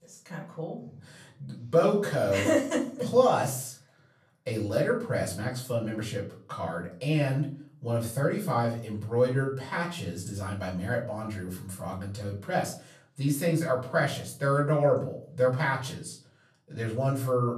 is kind of cool boco plus a letter press max fun membership card and one of 35 embroidered patches designed by merritt bondrew from frog and toad press these things are precious they're adorable they're patches there's one for